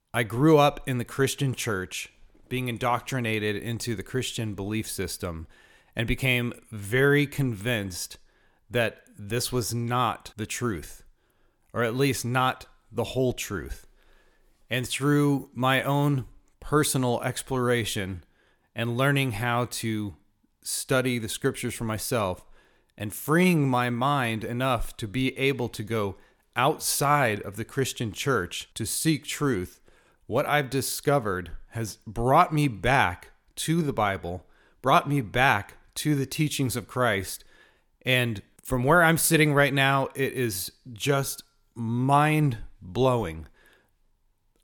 I grew up in the Christian church. Being indoctrinated into the Christian belief system and became very convinced that this was not the truth, or at least not the whole truth. And through my own personal exploration and learning how to study the scriptures for myself and freeing my mind enough to be able to go outside of the Christian church to seek truth, what I've discovered. Has brought me back to the Bible, brought me back to the teachings of Christ. And from where I'm sitting right now, it is just mind blowing.